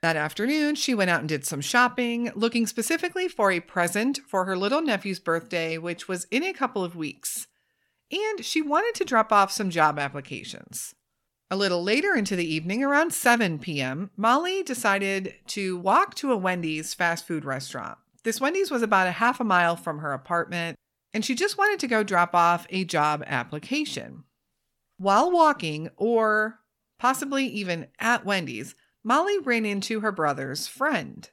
That afternoon, she went out and did some shopping, looking specifically for a present for her little nephew's birthday, which was in a couple of weeks. And she wanted to drop off some job applications. A little later into the evening, around 7 p.m., Molly decided to walk to a Wendy's fast food restaurant. This Wendy's was about a half a mile from her apartment. And she just wanted to go drop off a job application. While walking, or possibly even at Wendy's, Molly ran into her brother's friend.